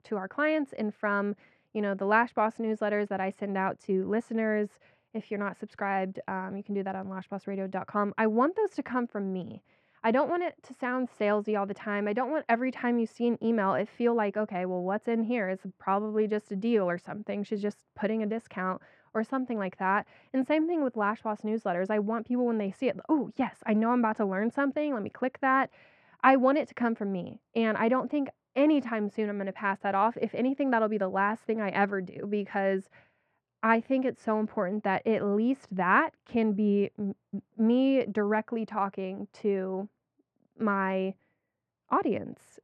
to our clients and from, you know, the Lash Boss newsletters that I send out to listeners. If you're not subscribed, um, you can do that on LashBossRadio.com. I want those to come from me. I don't want it to sound salesy all the time. I don't want every time you see an email, it feel like, okay, well, what's in here? It's probably just a deal or something. She's just putting a discount or something like that. And same thing with Lash Boss newsletters. I want people when they see it, like, oh, yes, I know I'm about to learn something. Let me click that. I want it to come from me. And I don't think anytime soon I'm going to pass that off. If anything, that'll be the last thing I ever do because i think it's so important that at least that can be m- me directly talking to my audience